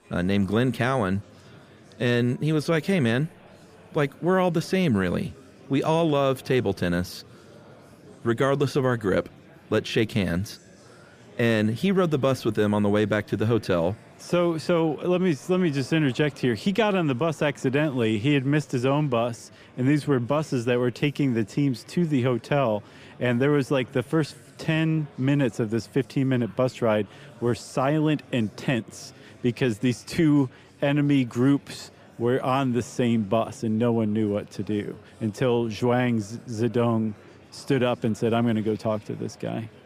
uh, named Glenn Cowan. And he was like, Hey, man, like we're all the same, really. We all love table tennis, regardless of our grip. Let's shake hands. And he rode the bus with them on the way back to the hotel. So so let me let me just interject here he got on the bus accidentally he had missed his own bus and these were buses that were taking the teams to the hotel and there was like the first 10 minutes of this 15 minute bus ride were silent and tense because these two enemy groups we're on the same bus and no one knew what to do until zhuang zedong stood up and said i'm going to go talk to this guy